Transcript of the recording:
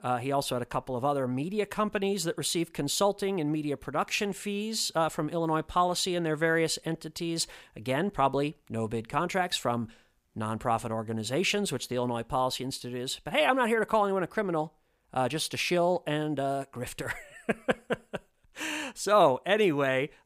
Uh, He also had a couple of other media companies that received consulting and media production fees uh, from Illinois Policy and their various entities. Again, probably no bid contracts from nonprofit organizations, which the Illinois Policy Institute is. But hey, I'm not here to call anyone a criminal, uh, just a shill and a grifter. So, anyway,